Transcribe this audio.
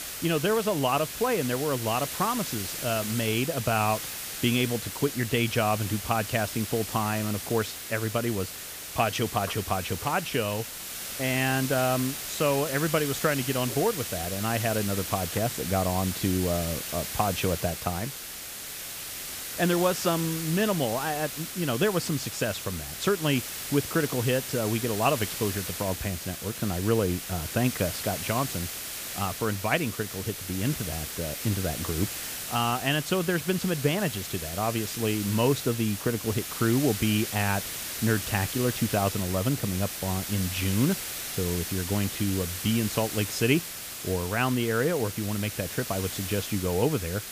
you know, there was a lot of play, and there were a lot of promises uh, made about— being able to quit your day job and do podcasting full time. And of course, everybody was pod show, pod show, pod show, pod show. And um, so everybody was trying to get on board with that. And I had another podcast that got on to uh, a pod show at that time. And there was some minimal, I, you know, there was some success from that. Certainly with Critical Hit, uh, we get a lot of exposure at the Frog Pants Networks. And I really uh, thank uh, Scott Johnson. Uh, for inviting Critical Hit to be into that, uh, into that group, uh, and so there's been some advantages to that. Obviously, most of the critical hit crew will be at Nerdtacular 2011 coming up uh, in June. So if you're going to uh, be in Salt Lake City or around the area, or if you want to make that trip, I would suggest you go over there.